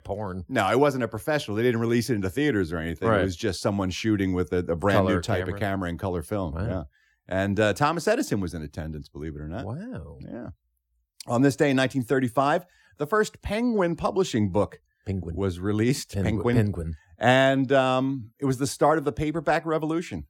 porn. No, it wasn't a professional. They didn't release it into theaters or anything. Right. It was just someone shooting with a, a brand color new type camera. of camera and color film. Wow. Yeah. And uh, Thomas Edison was in attendance. Believe it or not. Wow. Yeah. On this day in 1935, the first Penguin publishing book. Penguin was released Pen- Penguin. Penguin and um, it was the start of the paperback revolution.